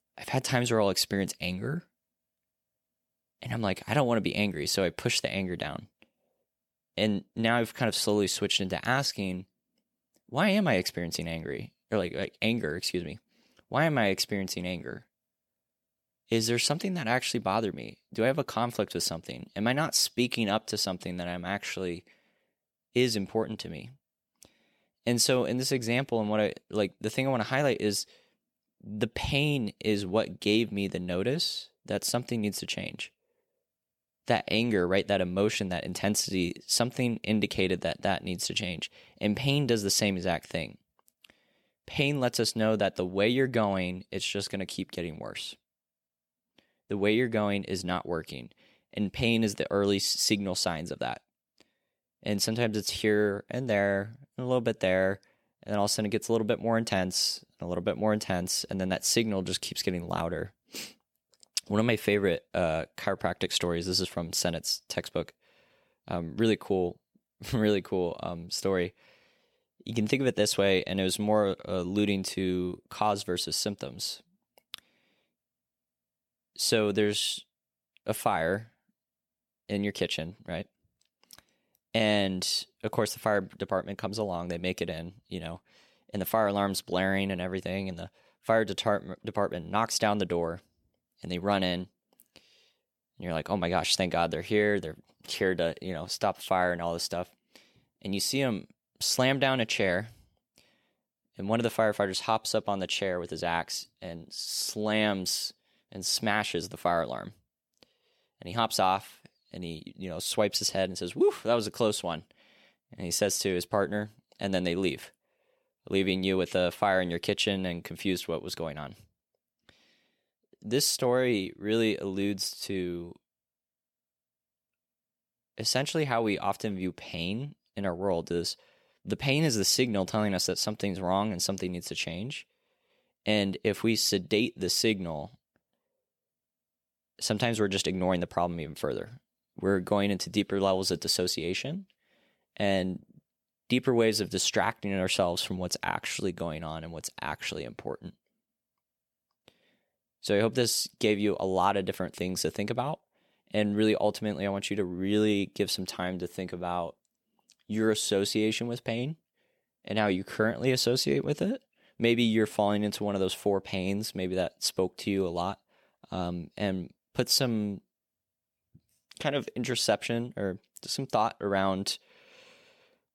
I've had times where I'll experience anger. And I'm like, I don't want to be angry. So I push the anger down. And now I've kind of slowly switched into asking, why am I experiencing angry or like, like anger? Excuse me. Why am I experiencing anger? Is there something that actually bothered me? Do I have a conflict with something? Am I not speaking up to something that I'm actually is important to me? And so in this example, and what I like, the thing I want to highlight is the pain is what gave me the notice that something needs to change. That anger, right? That emotion, that intensity—something indicated that that needs to change. And pain does the same exact thing. Pain lets us know that the way you're going, it's just going to keep getting worse. The way you're going is not working, and pain is the early signal signs of that. And sometimes it's here and there, and a little bit there, and then all of a sudden it gets a little bit more intense, and a little bit more intense, and then that signal just keeps getting louder. One of my favorite uh, chiropractic stories, this is from Sennett's textbook, um, really cool, really cool um, story. You can think of it this way, and it was more alluding to cause versus symptoms. So there's a fire in your kitchen, right? And of course, the fire department comes along, they make it in, you know, and the fire alarm's blaring and everything. And the fire detar- department knocks down the door. And they run in, and you're like, oh my gosh, thank God they're here. They're here to, you know, stop a fire and all this stuff. And you see him slam down a chair, and one of the firefighters hops up on the chair with his axe and slams and smashes the fire alarm. And he hops off, and he, you know, swipes his head and says, whew, that was a close one. And he says to his partner, and then they leave, leaving you with a fire in your kitchen and confused what was going on. This story really alludes to essentially how we often view pain in our world is the pain is the signal telling us that something's wrong and something needs to change and if we sedate the signal sometimes we're just ignoring the problem even further we're going into deeper levels of dissociation and deeper ways of distracting ourselves from what's actually going on and what's actually important so, I hope this gave you a lot of different things to think about. And really, ultimately, I want you to really give some time to think about your association with pain and how you currently associate with it. Maybe you're falling into one of those four pains. Maybe that spoke to you a lot um, and put some kind of interception or just some thought around uh,